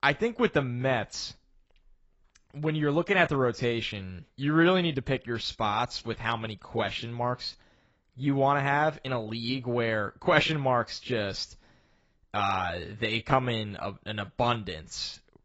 i think with the mets when you're looking at the rotation you really need to pick your spots with how many question marks you want to have in a league where question marks just uh they come in a, an abundance